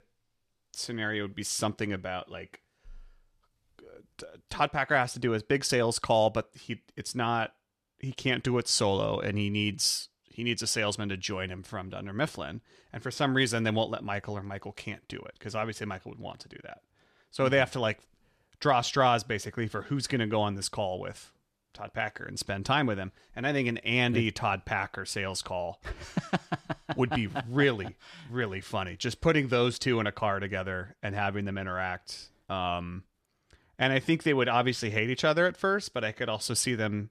scenario would be something about like uh, todd packer has to do his big sales call but he it's not he can't do it solo and he needs he needs a salesman to join him from dunder mifflin and for some reason they won't let michael or michael can't do it because obviously michael would want to do that so mm-hmm. they have to like Draw straws basically for who's going to go on this call with Todd Packer and spend time with him. And I think an Andy Todd Packer sales call would be really, really funny. Just putting those two in a car together and having them interact. Um, and I think they would obviously hate each other at first, but I could also see them